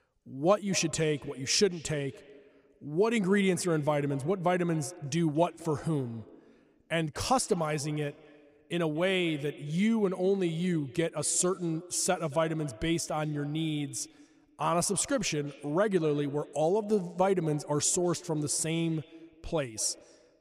what you should take what you shouldn't take what ingredients are in vitamins what vitamins do what for whom and customizing it in a way that you and only you get a certain set of vitamins based on your needs on a subscription regularly, where all of the vitamins are sourced from the same place,